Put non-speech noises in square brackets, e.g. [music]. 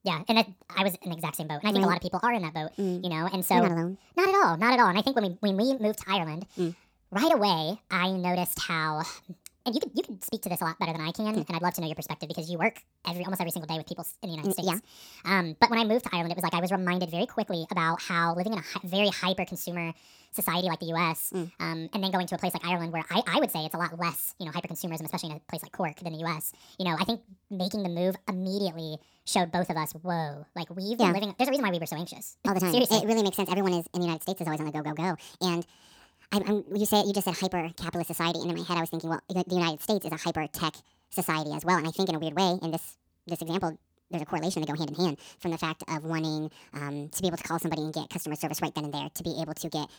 yeah and that i was in the exact same boat and i think right. a lot of people are in that boat mm. you know and so We're not alone not at all not at all and i think when we when we moved to ireland mm. right away I noticed how and you could you could speak to this a lot better than I can hmm. and I'd love to know your perspective because you work every almost every single day with people in the United N- States. Yeah. Um but when I moved to Ireland it was like I was reminded very quickly about how living in a hi- very hyper consumer Society like the U.S., mm. um, and then going to a place like Ireland, where I I would say it's a lot less, you know, hyper consumerism, especially in a place like Cork than the U.S. You know, I think making the move immediately showed both of us, whoa, like we've yeah. been living. There's a reason why we were so anxious all the time. [laughs] Seriously, it really makes sense. Everyone is in the United States is always on the go, go, go, and. I'm, I'm. You say you just said hyper capitalist society, and in my head I was thinking, well, the United States is a hyper tech society as well, and I think in a weird way, in this this example, there's a correlation and they go hand in hand. From the fact of wanting um, to be able to call somebody and get customer service right then and there, to be able to get